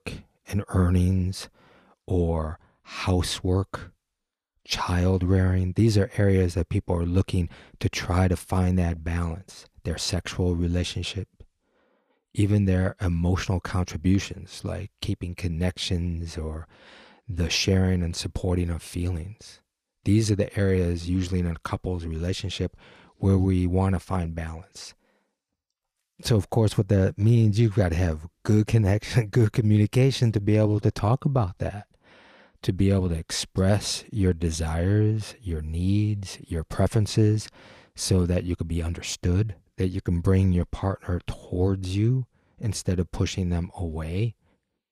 and earnings or housework, child rearing. These are areas that people are looking to try to find that balance, their sexual relationship, even their emotional contributions, like keeping connections or the sharing and supporting of feelings. These are the areas usually in a couple's relationship where we want to find balance. So of course, what that means, you've got to have good connection, good communication to be able to talk about that. To be able to express your desires, your needs, your preferences, so that you could be understood, that you can bring your partner towards you instead of pushing them away.